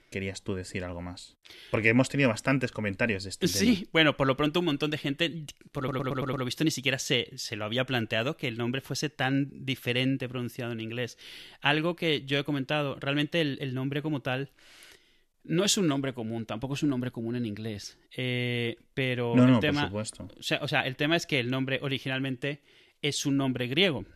¿Querías tú decir algo más? Porque hemos tenido bastantes comentarios de este. Sí. De... Bueno, por lo pronto un montón de gente, por lo visto, ni siquiera se se lo había planteado que el nombre fuese tan diferente pronunciado en inglés. Algo que yo he comentado. Realmente el, el nombre como tal. No es un nombre común, tampoco es un nombre común en inglés. Pero el tema es que el nombre originalmente es un nombre griego.